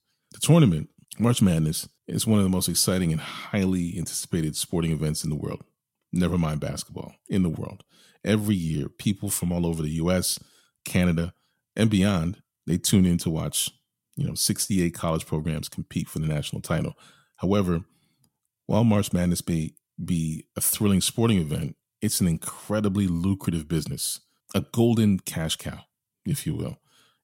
the tournament march madness is one of the most exciting and highly anticipated sporting events in the world never mind basketball in the world every year people from all over the US Canada and beyond they tune in to watch you know 68 college programs compete for the national title however while march madness be Be a thrilling sporting event, it's an incredibly lucrative business, a golden cash cow, if you will.